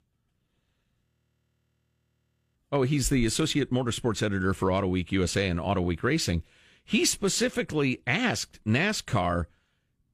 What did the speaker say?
Oh, he's the associate motorsports editor for Auto Week USA and Auto Week Racing. He specifically asked NASCAR,